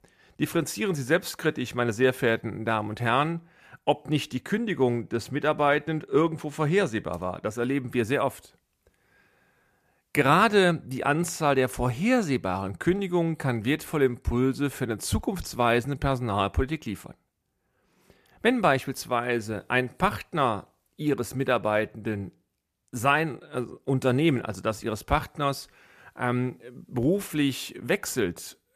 Differenzieren Sie selbstkritisch, meine sehr verehrten Damen und Herren, ob nicht die Kündigung des Mitarbeitenden irgendwo vorhersehbar war. Das erleben wir sehr oft. Gerade die Anzahl der vorhersehbaren Kündigungen kann wertvolle Impulse für eine zukunftsweisende Personalpolitik liefern. Wenn beispielsweise ein Partner Ihres Mitarbeitenden sein also Unternehmen, also das Ihres Partners, ähm, beruflich wechselt,